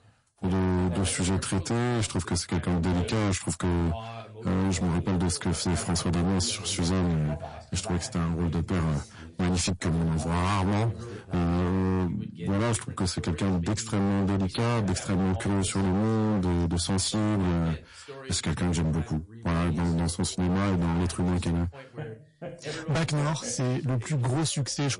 de, de sujets traités. Je trouve que c'est quelqu'un de délicat. Je trouve que euh, je me rappelle de ce que faisait François Damiens sur Suzanne et, et je trouvais que c'était un rôle de père magnifique comme on en voit rarement. Euh, voilà, je trouve que c'est quelqu'un d'extrêmement délicat, d'extrêmement curieux sur le monde, de sensible. Et c'est quelqu'un que j'aime beaucoup, voilà, dans, dans son cinéma et dans l'être humain qu'elle est. Bac Nord, c'est le plus gros succès, je